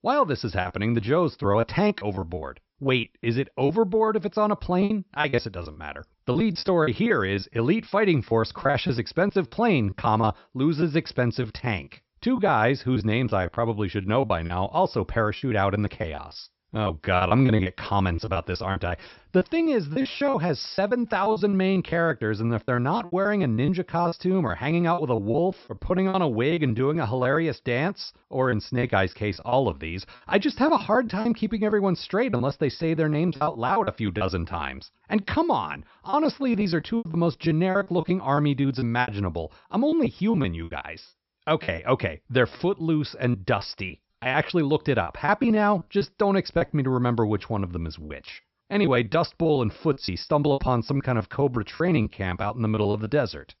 while this is happening the joes throw a tank overboard wait is it overboard if it's on a plane i guess it doesn't matter the lead story here is elite fighting force crashes expensive plane comma loses expensive tank two guys whose names i probably should know by now also parachute out in the chaos Oh god, I'm gonna get comments about this, aren't I? The thing is, this show has 7,000 main characters, and if they're not wearing a ninja costume, or hanging out with a wolf, or putting on a wig and doing a hilarious dance, or in Snake Eye's case, all of these, I just have a hard time keeping everyone straight unless they say their names out loud a few dozen times. And come on, honestly, these are two of the most generic looking army dudes imaginable. I'm only human, you guys. Okay, okay, they're footloose and dusty. I actually looked it up. Happy now? Just don't expect me to remember which one of them is which. Anyway, Dust Bowl and Footsie stumble upon some kind of Cobra training camp out in the middle of the desert.